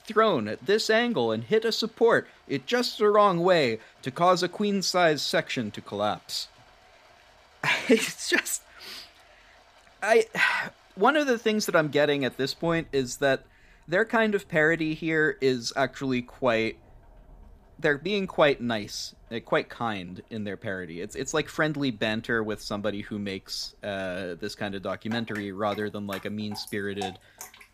thrown at this angle and hit a support it just the wrong way to cause a queen size section to collapse it's just, I. One of the things that I'm getting at this point is that their kind of parody here is actually quite—they're being quite nice, they're quite kind in their parody. It's—it's it's like friendly banter with somebody who makes uh, this kind of documentary, rather than like a mean-spirited.